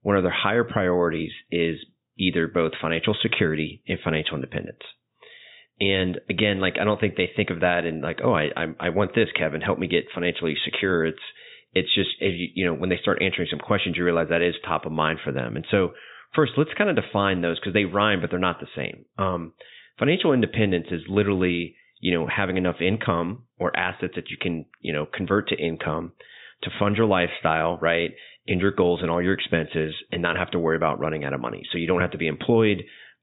one of their higher priorities is either both financial security and financial independence. And again, like I don't think they think of that and like, oh, I, I I want this, Kevin, help me get financially secure. It's it's just as you, you know when they start answering some questions, you realize that is top of mind for them. And so first, let's kind of define those because they rhyme, but they're not the same. Um, Financial independence is literally, you know, having enough income or assets that you can, you know, convert to income to fund your lifestyle, right, and your goals and all your expenses, and not have to worry about running out of money. So you don't have to be employed.